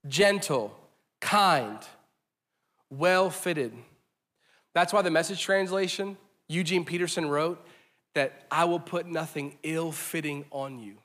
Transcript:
gentle kind well-fitted that's why the message translation eugene peterson wrote that i will put nothing ill-fitting on you